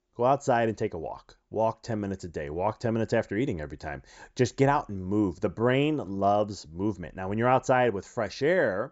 go outside and take a walk Walk 10 minutes a day, walk 10 minutes after eating every time. Just get out and move. The brain loves movement. Now, when you're outside with fresh air,